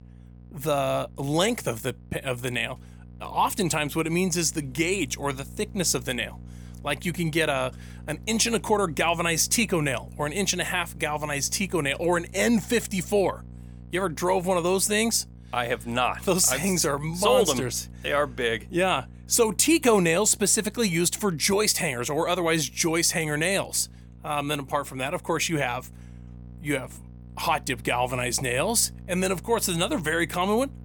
the length of the of the nail oftentimes what it means is the gauge or the thickness of the nail like you can get a, an inch and a quarter galvanized tico nail or an inch and a half galvanized tico nail or an n54 you ever drove one of those things I have not. Those I've things are monsters. Them. They are big. Yeah. So tico nails, specifically used for joist hangers or otherwise joist hanger nails. Um Then apart from that, of course, you have you have hot dip galvanized nails, and then of course, another very common one,